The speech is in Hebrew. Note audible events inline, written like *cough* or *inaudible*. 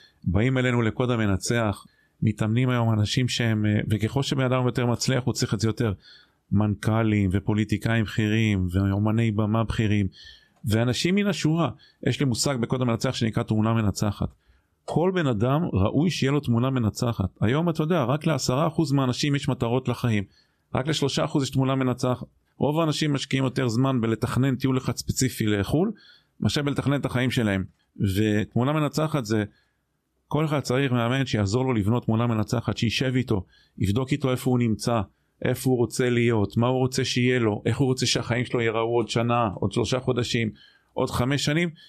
באים אלינו לקוד המנצח מתאמנים היום אנשים שהם וככל שבן אדם יותר מצליח הוא צריך את זה יותר מנכ"לים ופוליטיקאים בכירים ואומני במה בכירים ואנשים מן השואה יש לי מושג בקוד המנצח שנקרא תמונה מנצחת. כל בן אדם ראוי שיהיה לו תמונה מנצחת היום אתה יודע רק לעשרה אחוז מהאנשים יש מטרות לחיים רק לשלושה אחוז יש תמונה מנצחת רוב האנשים משקיעים יותר זמן בלתכנן טיול אחד ספציפי לחו"ל מאשר בלתכנן את החיים שלהם ותמונה מנצחת זה. כל אחד צריך *סיר* מאמן שיעזור לו לבנות תמונה מנצחת שישב איתו, יבדוק איתו איפה הוא נמצא, איפה הוא רוצה להיות, מה הוא רוצה שיהיה לו, איך הוא רוצה שהחיים שלו ייראו עוד שנה, עוד שלושה חודשים, עוד חמש שנים,